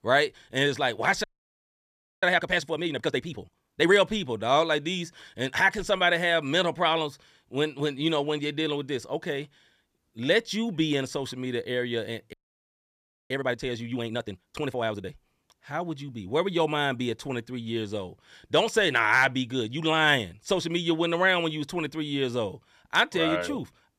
right? And it's like, why should I have compassion for a millionaire? Because they people, they real people, dog. Like these, and how can somebody have mental problems when when you know when you're dealing with this? Okay, let you be in a social media area, and everybody tells you you ain't nothing, 24 hours a day. How would you be? Where would your mind be at 23 years old? Don't say nah. I'd be good. You lying. Social media wasn't around when you was 23 years old. I tell right. you the